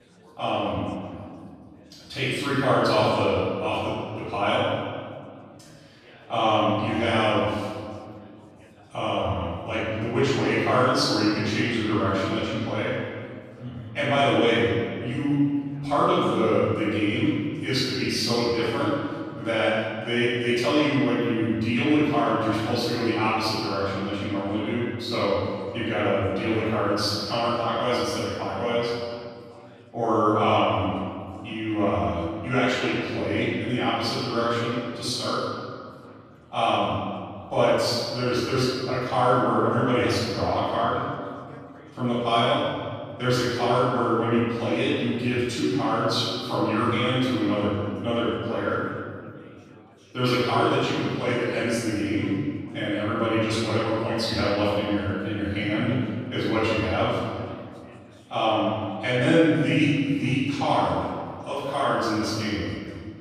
um, take three cards off the off the the pile. Um, you have uh, like the Which Way cards where you can change the direction that you play. Mm-hmm. And by the way, you part of the the game is to be so different that they they tell you when you deal the cards, you're supposed to go the opposite direction that you normally do. So you've got to deal the cards counterclockwise instead of clockwise. or um, you uh, you actually play in the opposite direction to start. Um, but there's there's a card where everybody has to draw a card from the pile. There's a card where when you play it, you give two cards from your hand to another another player. There's a card that you can play that ends the game, and everybody just whatever points you have left in your in your hand is what you have. Um, and then the the card of cards in this game